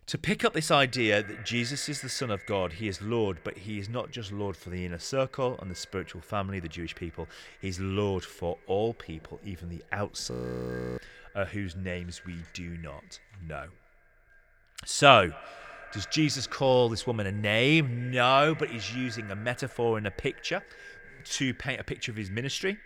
To so pick up this idea that Jesus is the Son of God, He is Lord, but He is not just Lord for the inner circle and the spiritual family, the Jewish people, He's Lord for all people, even the outsiders uh, whose names we do not know. So, does Jesus call this woman a name? No, but He's using a metaphor and a picture to paint a picture of His ministry